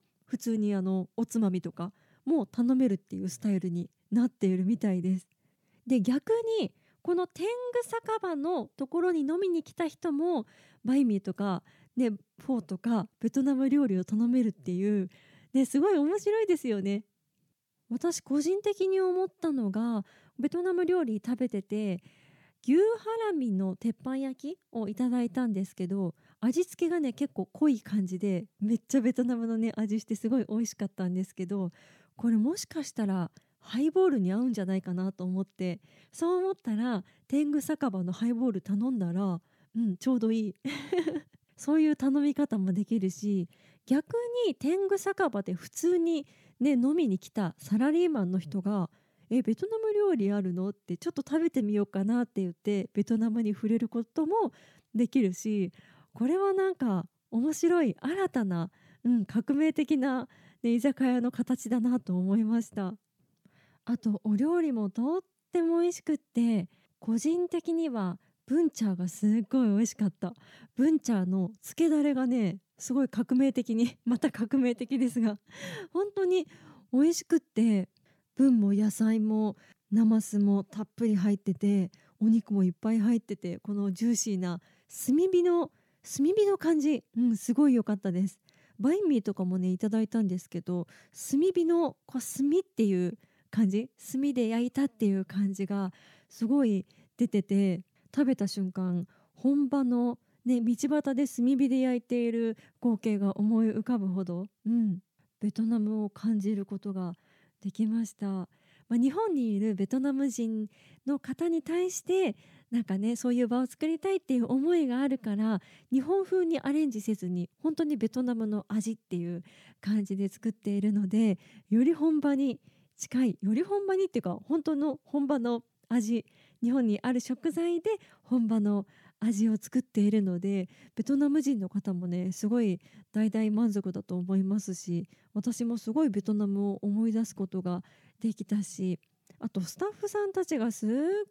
普通にあのおつまみとかも頼めるっていうスタイルになっているみたいです。で逆にこの天狗酒場のところに飲みに来た人もバイミーとか、ね、フォーとかベトナム料理を頼めるっていうす、ね、すごいい面白いですよね私個人的に思ったのがベトナム料理食べてて。牛ハラミの鉄板焼きをいただいたんですけど味付けがね結構濃い感じでめっちゃベトナムのね味してすごい美味しかったんですけどこれもしかしたらハイボールに合うんじゃないかなと思ってそう思ったら天狗酒場のハイボール頼んだらうんちょうどいい そういう頼み方もできるし逆に天狗酒場で普通にね飲みに来たサラリーマンの人がえベトナム料理あるのってちょっと食べてみようかなって言ってベトナムに触れることもできるしこれはなんか面白い新たな、うん、革命的な、ね、居酒屋の形だなと思いましたあとお料理もとっても美味しくって個人的にはブンチャーがすごい美味しかったブンチャーのつけだれがねすごい革命的にまた革命的ですが本当に美味しくって野菜も生酢もたっぷり入っててお肉もいっぱい入っててこのジューシーな炭火の炭火の感じ、うん、すごい良かったです。バインミーとかもねいただいたんですけど炭火のこう炭っていう感じ炭で焼いたっていう感じがすごい出てて食べた瞬間本場の、ね、道端で炭火で焼いている光景が思い浮かぶほど、うん、ベトナムを感じることができました日本にいるベトナム人の方に対してなんかねそういう場を作りたいっていう思いがあるから日本風にアレンジせずに本当にベトナムの味っていう感じで作っているのでより本場に近いより本場にっていうか本当の本場の味日本にある食材で本場の味を作っているのでベトナム人の方もねすごい大々満足だと思いますし私もすごいベトナムを思い出すことができたしあとスタッフさんたちがす